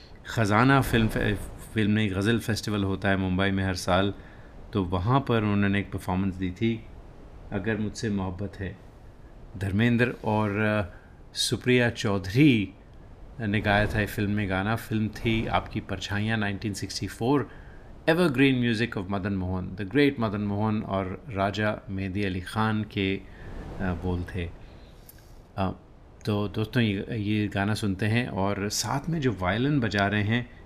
खजाना film film गज़ल festival होता है मुंबई में हर साल तो वहाँ पर उन्होंने एक परफॉर्मेंस दी थी अगर मुझसे मोहब्बत है धर्मेंद्र और सुप्रिया चौधरी ने गाया था ये फिल्म में गाना फिल्म थी आपकी परछाइयाँ 1964 evergreen music of Madan Mohan the great Madan Mohan और राजा मेहदी अली ख़ान के बोल थे तो दोस्तों ये गाना सुनते हैं और साथ में जो वायलिन बजा रहे हैं